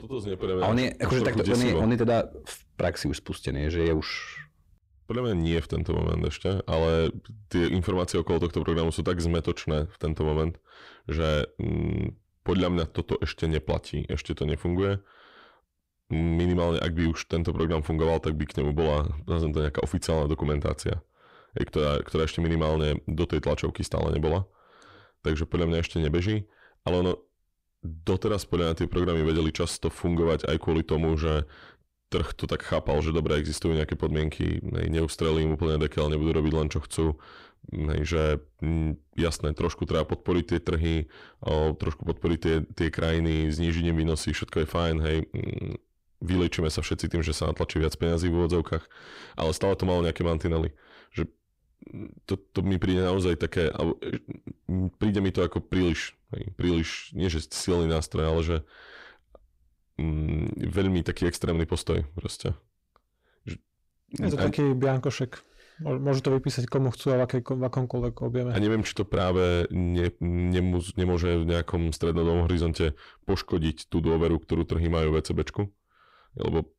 Toto znie, A on, je, akože takto, on, je, on je teda v praxi už spustený, že je už... Podľa mňa nie v tento moment ešte, ale tie informácie okolo tohto programu sú tak zmetočné v tento moment, že m, podľa mňa toto ešte neplatí, ešte to nefunguje. Minimálne ak by už tento program fungoval, tak by k nemu bola to, nejaká oficiálna dokumentácia, ktorá, ktorá ešte minimálne do tej tlačovky stále nebola. Takže podľa mňa ešte nebeží, ale ono doteraz podľa na tie programy vedeli často fungovať aj kvôli tomu, že trh to tak chápal, že dobre existujú nejaké podmienky, hej, neustrelím im úplne dekel, nebudú robiť len čo chcú. Hej, že jasné, trošku treba podporiť tie trhy, trošku podporiť tie, tie krajiny, znižiť im výnosy, všetko je fajn, vylečíme sa všetci tým, že sa natlačí viac peňazí v úvodzovkách, ale stále to malo nejaké mantinely. Že to, to mi príde naozaj také, príde mi to ako príliš príliš, nie že silný nástroj, ale že mm, veľmi taký extrémny postoj, proste. Že, Je to a, taký biankošek, môže to vypísať komu chcú a v akomkoľvek objeme. A neviem, či to práve ne, nemus, nemôže v nejakom strednom horizonte poškodiť tú dôveru, ktorú trhy majú v ecb lebo